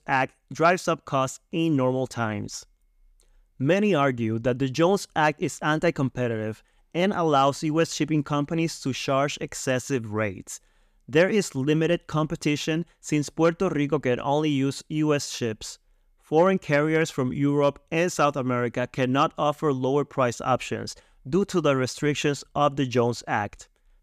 Act drives up costs in normal times. Many argue that the Jones Act is anti competitive and allows U.S. shipping companies to charge excessive rates. There is limited competition since Puerto Rico can only use U.S. ships. Foreign carriers from Europe and South America cannot offer lower price options due to the restrictions of the Jones Act.